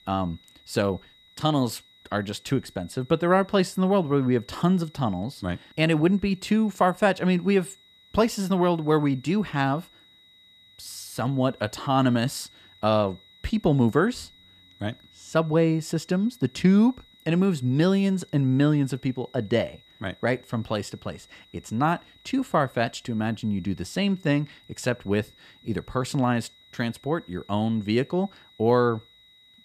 Um, so tunnels are just too expensive. But there are places in the world where we have tons of tunnels, right. and it wouldn't be too far fetched. I mean, we have places in the world where we do have somewhat autonomous of uh, people movers right subway systems the tube and it moves millions and millions of people a day right, right from place to place it's not too far fetched to imagine you do the same thing except with either personalized transport your own vehicle or